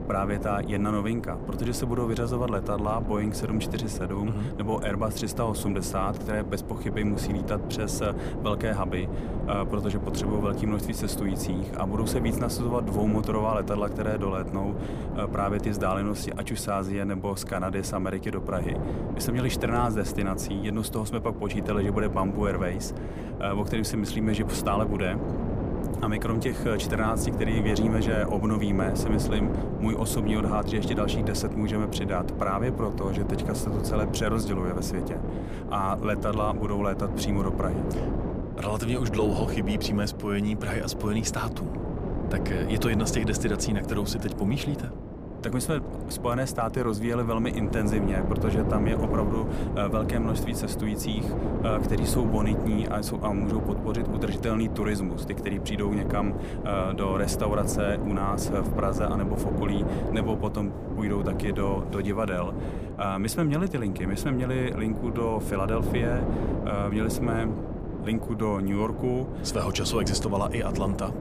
právě ta jedna novinka, protože se budou vyřazovat letadla Boeing 747 uh-huh. nebo Airbus 380, které bez pochyby musí létat přes velké huby, protože potřebují velké množství cestujících a budou se víc nasuzovat dvoumotorová letadla, které dolétnou právě ty vzdálenosti ať už z Ázie nebo z Kanady, z Ameriky do Prahy. My jsme měli 14 destinací, jedno z toho jsme pak počítali, že bude Bamboo Airways, o kterém si myslíme, že stále bude. A my krom těch 14, který věříme, že obnovíme, si myslím, můj osobní odhad, že ještě dalších 10 můžeme přidat. Právě proto, že teďka se to celé přerozděluje ve světě a letadla budou létat přímo do Prahy. Relativně už dlouho chybí přímé spojení Prahy a spojených států. Tak je to jedna z těch destinací, na kterou si teď pomýšlíte? Tak my jsme Spojené státy rozvíjeli velmi intenzivně, protože tam je opravdu velké množství cestujících, kteří jsou bonitní a, jsou, a můžou podpořit udržitelný turismus. Ty, kteří přijdou někam do restaurace u nás v Praze, anebo v okolí, nebo potom půjdou taky do, do divadel. My jsme měli ty linky. My jsme měli linku do Filadelfie, měli jsme. Linku do New Yorku. Svého času existovala i Atlanta,